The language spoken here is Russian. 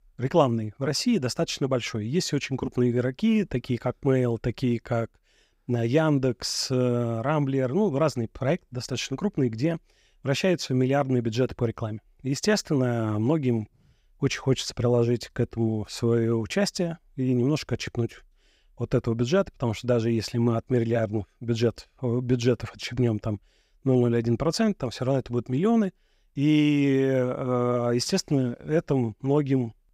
рекламный в России достаточно большой. Есть очень крупные игроки, такие как Mail, такие как Яндекс, Рамблер, ну, разные проекты достаточно крупные, где вращаются миллиардные бюджеты по рекламе. Естественно, многим очень хочется приложить к этому свое участие и немножко чипнуть вот этого бюджета, потому что даже если мы от одну бюджет, бюджетов отчернем там 0,01%, там все равно это будут миллионы. И, естественно, это многим